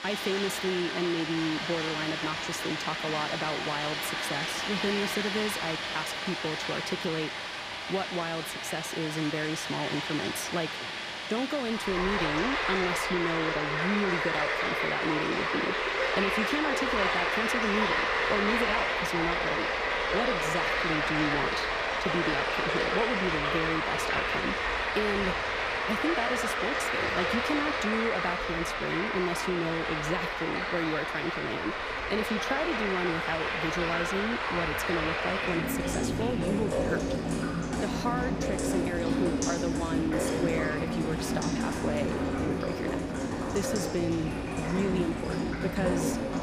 I famously and maybe borderline obnoxiously talk a lot about wild success within recidivism. I ask people to articulate what wild success is in very small increments. Like, don't go into a meeting unless you know what a really good outcome for that meeting would be. And if you can't articulate that, cancel the meeting or move it out because you're not ready. What exactly do you want to be the outcome here? What would be the very best outcome? And I think that is a sports thing. Like, you cannot do a backhand spring unless you know exactly where you are trying to land. And if you try to do one without visualizing what it's gonna look like when it's successful, you will get hurt the hard tricks in aerial hoop are the ones where if you were to stop halfway you would break your neck this has been really important because